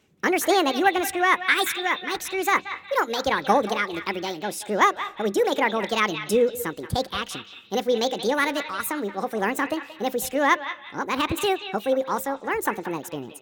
Understand that you are going to screw up. I screw up. Mike screws up. We don't make it our goal to get out every day and go screw up, but we do make it our goal to get out and do something, take action. And if we make a deal out of it, awesome, we will hopefully learn something. And if we screw up, well, that happens too. Hopefully, we also learn something from that experience.